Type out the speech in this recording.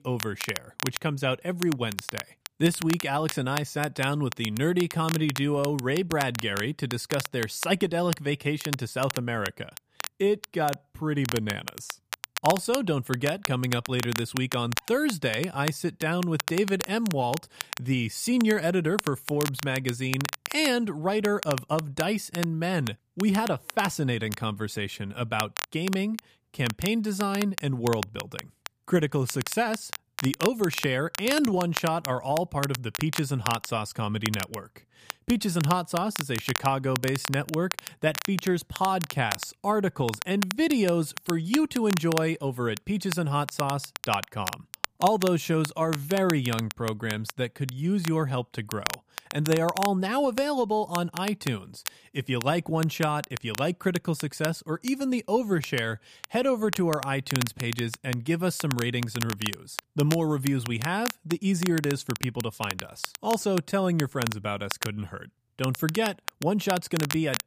Overshare, which comes out every Wednesday. This week, Alex and I sat down with the nerdy comedy duo Ray Bradgary to discuss their psychedelic vacation to South America. It got pretty bananas. Also, don't forget, coming up later this week on Thursday, I sit down with David M. Walt, the senior editor for Forbes magazine and writer of Of Dice and Men. We had a fascinating conversation about gaming, campaign design, and world building. Critical success. The Overshare and One Shot are all part of the Peaches and Hot Sauce Comedy Network. Peaches and Hot Sauce is a Chicago based network that features podcasts, articles, and videos for you to enjoy over at peachesandhotsauce.com. All those shows are very young programs that could use your help to grow, and they are all now available on iTunes. If you like One Shot, if you like Critical Success or even the Overshare, head over to our iTunes pages and give us some ratings and reviews. The more reviews we have, the easier it is for people to find us. Also, telling your friends about us couldn't hurt don't forget one shot's going to be at